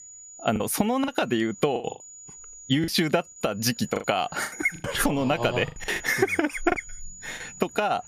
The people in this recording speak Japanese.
、あの、その中で言うと、優秀だった時期とか、うん、その中で 、うん、とか、